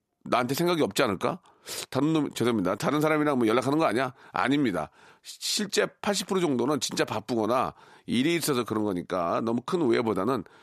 나한테 생각이 없지 않을까? 다른 놈, 죄송합니다. 다른 사람이랑 뭐 연락하는 거 아니야? 아닙니다. 시, 실제 80% 정도는 진짜 바쁘거나 일이 있어서 그런 거니까 너무 큰 우예보다는